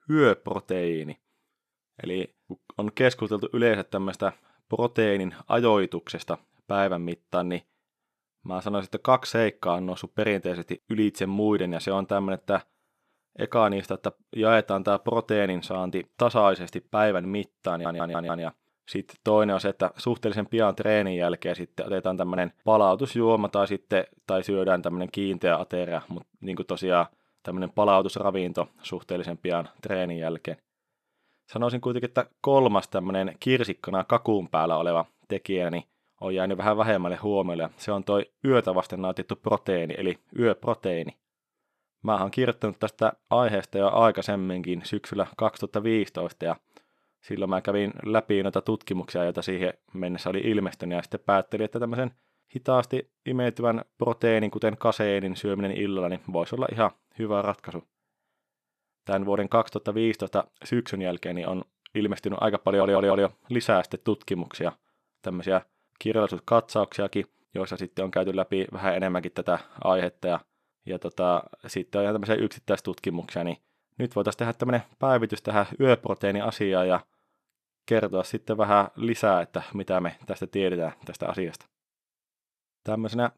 yöproteiini. Eli kun on keskusteltu yleensä tämmöistä proteiinin ajoituksesta päivän mittaan, niin mä sanoisin, että kaksi seikkaa on noussut perinteisesti ylitse muiden ja se on tämmöinen, että Eka niistä, että jaetaan tämä proteiinin saanti tasaisesti päivän mittaan ja sitten toinen on se, että suhteellisen pian treenin jälkeen sitten otetaan tämmöinen palautusjuoma tai sitten tai syödään tämmöinen kiinteä ateria, mutta niin kuin tosiaan tämmöinen palautusravinto suhteellisen pian treenin jälkeen. Sanoisin kuitenkin, että kolmas tämmöinen kirsikkona kakuun päällä oleva tekijä niin on jäänyt vähän vähemmälle huomiolle. Se on toi yötä vasten nautittu proteiini, eli yöproteiini. Mä oon kirjoittanut tästä aiheesta jo aikaisemminkin syksyllä 2015, ja silloin mä kävin läpi noita tutkimuksia, joita siihen mennessä oli ilmestynyt, ja sitten päättelin, että tämmöisen hitaasti imeytyvän proteiinin, kuten kaseiinin syöminen illalla, niin voisi olla ihan hyvä ratkaisu. Tämän vuoden 2015 syksyn jälkeen niin on ilmestynyt aika paljon lisää tutkimuksia, tämmöisiä kirjallisuuskatsauksiakin, joissa sitten on käyty läpi vähän enemmänkin tätä aihetta, ja ja tota, sitten on ihan tämmöisiä yksittäistutkimuksia, niin nyt voitaisiin tehdä tämmöinen päivitys tähän yöproteiiniasiaan ja kertoa sitten vähän lisää, että mitä me tästä tiedetään tästä asiasta. Tämmöisenä